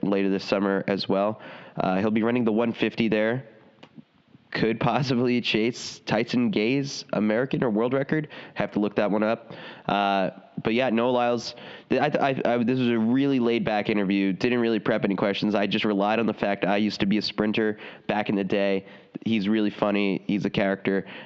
later this summer as well. Uh, he'll be running the 150 there. Could possibly chase Tyson Gays American or world record? Have to look that one up. Uh, but yeah, No Lyles, I th- I, I, this was a really laid back interview. Didn't really prep any questions. I just relied on the fact that I used to be a sprinter back in the day. He's really funny. He's a character.